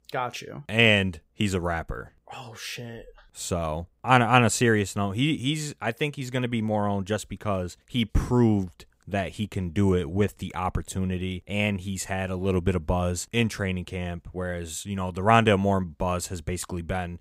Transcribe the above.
Got you. And he's a rapper. Oh shit. So on a, on a serious note, he he's I think he's going to be more on just because he proved that he can do it with the opportunity, and he's had a little bit of buzz in training camp. Whereas you know the Rondell Moore buzz has basically been